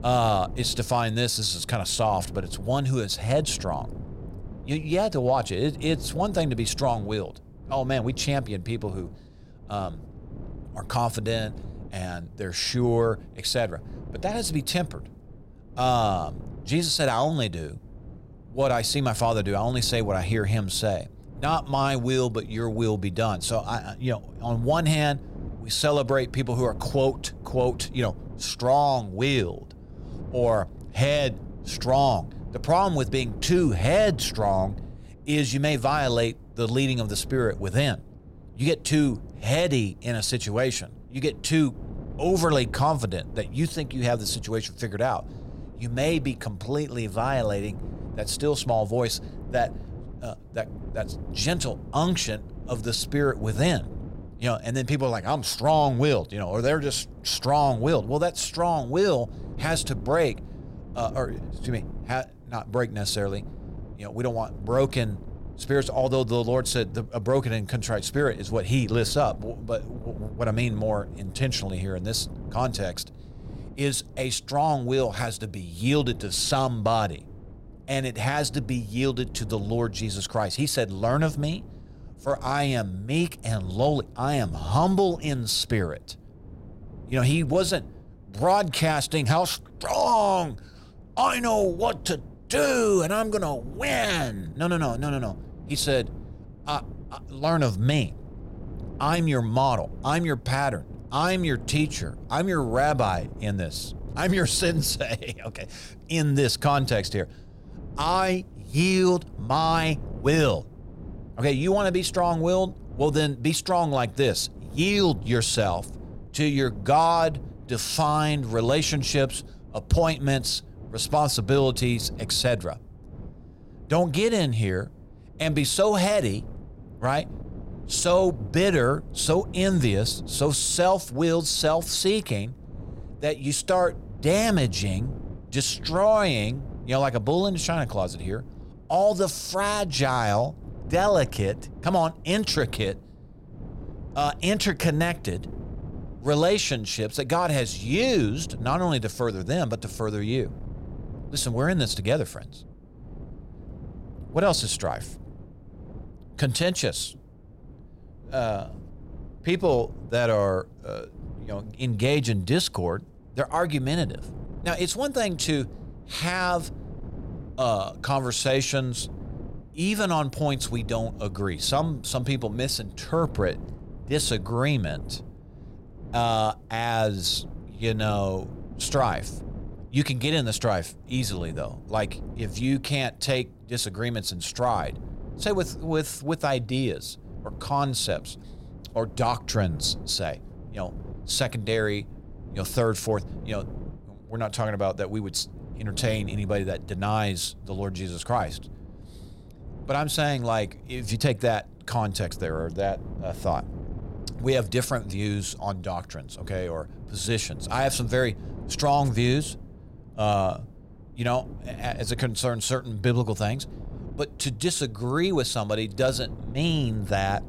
uh, it's defined this this is kind of soft but it's one who is headstrong you, you have to watch it. it it's one thing to be strong-willed Oh man, we champion people who um, are confident and they're sure, etc. But that has to be tempered. Um, Jesus said, "I only do what I see my Father do. I only say what I hear Him say. Not my will, but Your will be done." So I, you know, on one hand, we celebrate people who are quote quote you know strong-willed or head strong. The problem with being too headstrong is you may violate the leading of the spirit within you get too heady in a situation you get too overly confident that you think you have the situation figured out you may be completely violating that still small voice that uh, that that gentle unction of the spirit within you know and then people are like i'm strong willed you know or they're just strong willed well that strong will has to break uh, or excuse me ha- not break necessarily you know we don't want broken Spirits, although the Lord said the, a broken and contrite spirit is what He lists up. But, but what I mean more intentionally here in this context is a strong will has to be yielded to somebody, and it has to be yielded to the Lord Jesus Christ. He said, Learn of me, for I am meek and lowly. I am humble in spirit. You know, He wasn't broadcasting how strong I know what to do and I'm going to win. No, no, no, no, no, no he said uh, uh, learn of me i'm your model i'm your pattern i'm your teacher i'm your rabbi in this i'm your sensei okay in this context here i yield my will okay you want to be strong willed well then be strong like this yield yourself to your god defined relationships appointments responsibilities etc don't get in here and be so heady right so bitter so envious so self-willed self-seeking that you start damaging destroying you know like a bull in the china closet here. all the fragile delicate come on intricate uh interconnected relationships that god has used not only to further them but to further you listen we're in this together friends what else is strife. Contentious. Uh, people that are, uh, you know, engage in discord, they're argumentative. Now, it's one thing to have uh, conversations even on points we don't agree. Some, some people misinterpret disagreement uh, as, you know, strife. You can get in the strife easily, though. Like, if you can't take disagreements in stride, say with, with, with ideas or concepts or doctrines, say, you know, secondary, you know, third, fourth, you know, we're not talking about that we would entertain anybody that denies the Lord Jesus Christ. But I'm saying, like, if you take that context there or that uh, thought, we have different views on doctrines, okay, or positions. I have some very strong views, uh, you know, as it concerns certain biblical things. But to disagree with somebody doesn't mean that